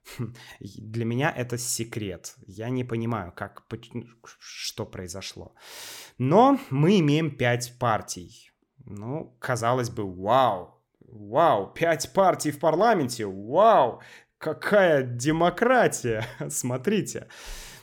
для меня это секрет. Я не понимаю, как, что произошло. Но мы имеем пять партий. Ну, казалось бы, вау! Вау! Пять партий в парламенте! Вау! Какая демократия! Смотрите!